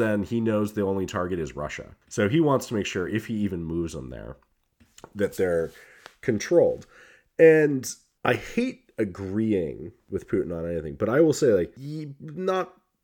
he knows the only target is russia so he wants to make sure if he even moves them there that they're controlled and i hate agreeing with putin on anything but i will say like not